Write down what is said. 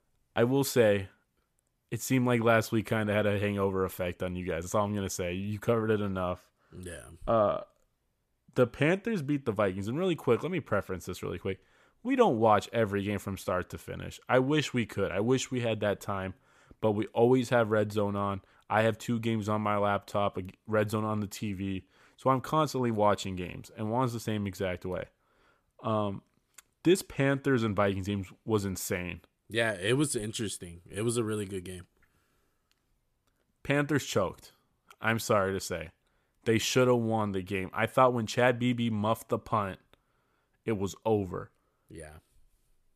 i will say it seemed like last week kind of had a hangover effect on you guys that's all i'm going to say you covered it enough yeah uh, the panthers beat the vikings and really quick let me preference this really quick we don't watch every game from start to finish i wish we could i wish we had that time but we always have red zone on i have two games on my laptop a g- red zone on the tv so I'm constantly watching games, and one's the same exact way. Um, this Panthers and Vikings games was insane. Yeah, it was interesting. It was a really good game. Panthers choked. I'm sorry to say, they should have won the game. I thought when Chad Beebe muffed the punt, it was over. Yeah,